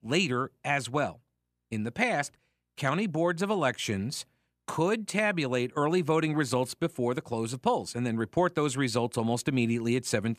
later as well. In the past, county boards of elections could tabulate early voting results before the close of polls and then report those results almost immediately at